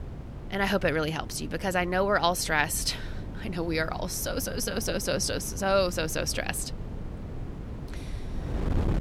and i hope it really helps you because i know we're all stressed i know we are all so so so so so so so so so stressed